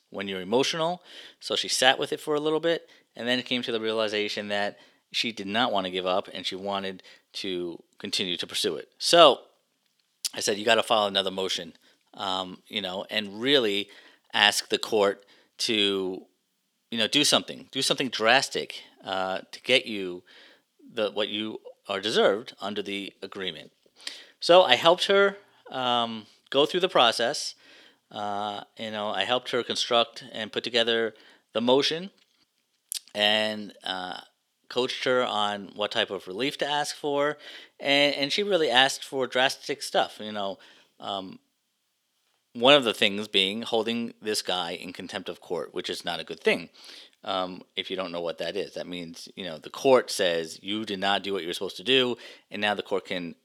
when you're emotional. So she sat with it for a little bit, and then it came to the realization that she did not want to give up, and she wanted to continue to pursue it. So I said, you got to file another motion. Um, you know and really ask the court to you know do something do something drastic uh, to get you the what you are deserved under the agreement so I helped her um, go through the process uh, you know I helped her construct and put together the motion and uh, coached her on what type of relief to ask for and, and she really asked for drastic stuff you know um, one of the things being holding this guy in contempt of court, which is not a good thing. Um, if you don't know what that is, that means you know the court says you did not do what you're supposed to do, and now the court can